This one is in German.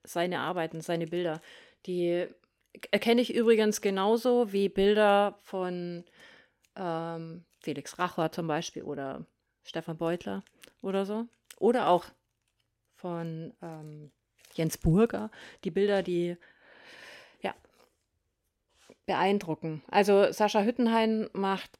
seine Arbeiten, seine Bilder. Die erkenne ich übrigens genauso wie Bilder von ähm, Felix Racher zum Beispiel oder Stefan Beutler oder so. Oder auch von. Ähm, Jens Burger, die Bilder, die ja, beeindrucken. Also, Sascha Hüttenhain macht